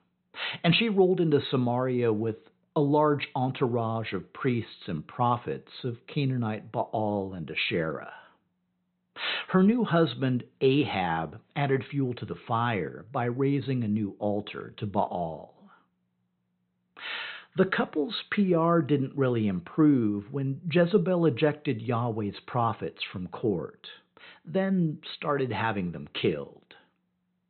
and she rolled into Samaria with a large entourage of priests and prophets of Canaanite Baal and Asherah. Her new husband, Ahab, added fuel to the fire by raising a new altar to Baal. The couple's PR didn't really improve when Jezebel ejected Yahweh's prophets from court. Then started having them killed.